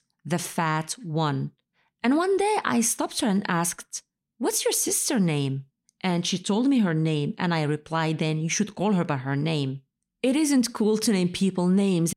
the Fat One. And one day I stopped her and asked, What's your sister's name? And she told me her name, and I replied, Then you should call her by her name. It isn't cool to name people names,